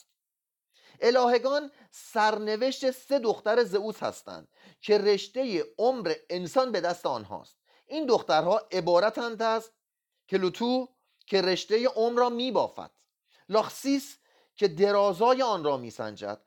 الهگان سرنوشت سه دختر زئوس هستند که رشته عمر انسان به دست آنهاست این دخترها عبارتند از کلوتو که, که رشته عمر را میبافد لاخسیس که درازای آن را میسنجد